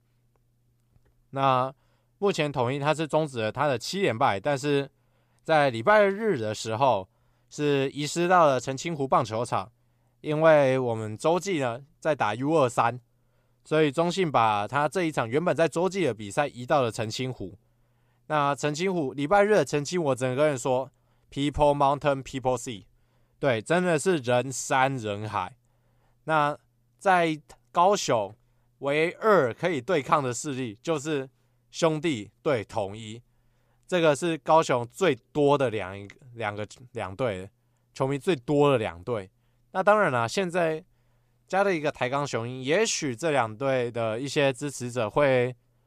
。那目前统一他是终止了他的七连败，但是在礼拜日的时候是遗失到了陈清湖棒球场。因为我们洲际呢在打 U 二三，所以中信把他这一场原本在洲际的比赛移到了澄清湖。那澄清湖礼拜日的澄清我，我整个人说，People Mountain People Sea，对，真的是人山人海。那在高雄，唯二可以对抗的势力就是兄弟对统一，这个是高雄最多的两一个两个两队球迷最多的两队。那当然啦，现在加了一个台钢雄鹰，也许这两队的一些支持者会